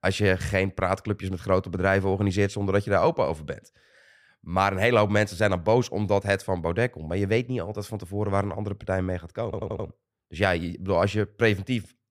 als je geen praatclubjes met grote bedrijven organiseert zonder dat je daar open over bent. Maar een hele hoop mensen zijn dan boos omdat het van Baudet komt. Maar je weet niet altijd van tevoren waar een andere partij mee gaat komen. Dus ja, je, bedoel, als je preventief